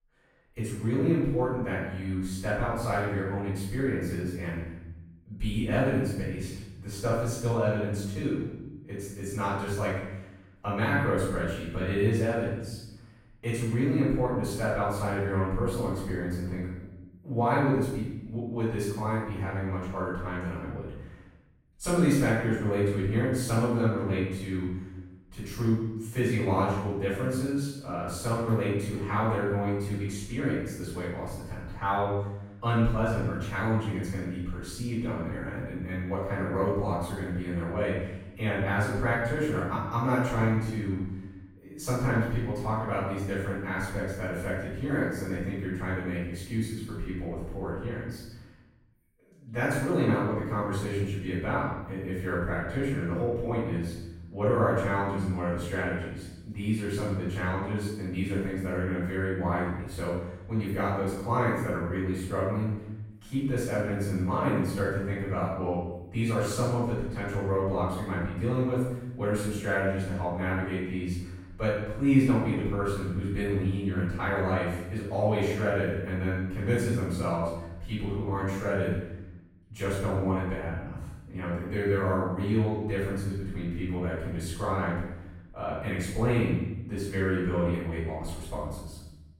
it's really important that you step outside of your own experiences and be evidence-based. The stuff is still evidence too. It's, it's not just like a macro spreadsheet, but it is evidence. It's really important to step outside of your own personal experience and think, why would this be would this client be having a much harder time than I would? Some of these factors relate to adherence, some of them relate to to true physiological differences. Uh, some relate to how they're going to experience this weight loss attempt, how unpleasant or challenging it's going to be perceived on their end, and, and what kind of roadblocks are going to be in their way. And as a practitioner, I, I'm not trying to. Sometimes people talk about these different aspects that affect adherence and they think you're trying to make excuses for people with poor adherence. That's really not what the conversation should be about if you're a practitioner. The whole point is. What are our challenges and what are the strategies? These are some of the challenges, and these are things that are going to vary widely. So, when you've got those clients that are really struggling, keep this evidence in mind and start to think about well, these are some of the potential roadblocks we might be dealing with. What are some strategies to help navigate these? But please don't be the person who's been lean your entire life, is always shredded, and then convinces themselves people who aren't shredded just don't want it bad enough you know there, there are real differences between people that can describe uh, and explain this variability in weight loss responses